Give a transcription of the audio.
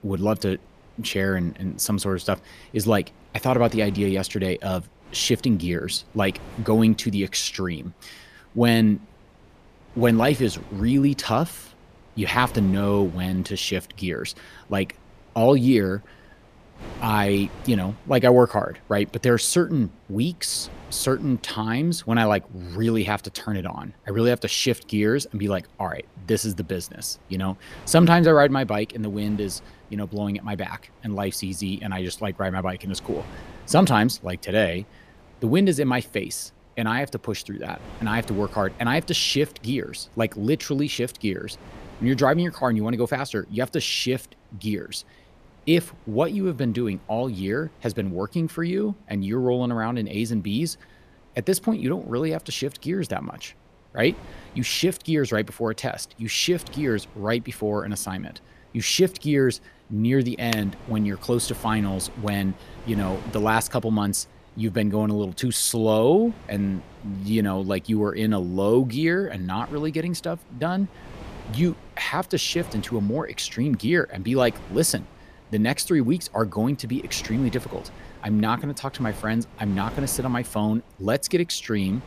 would love to share and, and some sort of stuff is like i thought about the idea yesterday of shifting gears like going to the extreme when when life is really tough you have to know when to shift gears like all year i you know like i work hard right but there are certain weeks Certain times when I like really have to turn it on, I really have to shift gears and be like, All right, this is the business. You know, sometimes I ride my bike and the wind is, you know, blowing at my back and life's easy and I just like ride my bike and it's cool. Sometimes, like today, the wind is in my face and I have to push through that and I have to work hard and I have to shift gears like, literally shift gears. When you're driving your car and you want to go faster, you have to shift gears if what you have been doing all year has been working for you and you're rolling around in a's and b's at this point you don't really have to shift gears that much right you shift gears right before a test you shift gears right before an assignment you shift gears near the end when you're close to finals when you know the last couple months you've been going a little too slow and you know like you were in a low gear and not really getting stuff done you have to shift into a more extreme gear and be like listen the next three weeks are going to be extremely difficult. I'm not going to talk to my friends. I'm not going to sit on my phone. Let's get extreme.